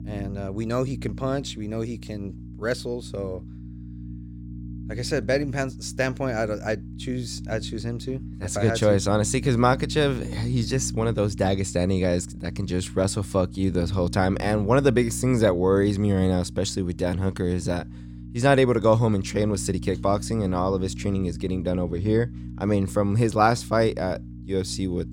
and uh, we know he can punch. We know he can wrestle, so. Like I said, betting standpoint, I I choose I choose him too. That's a good choice, to. honestly, because Makachev he's just one of those Dagestani guys that can just wrestle fuck you this whole time. And one of the biggest things that worries me right now, especially with Dan Hooker, is that he's not able to go home and train with City Kickboxing, and all of his training is getting done over here. I mean, from his last fight at UFC with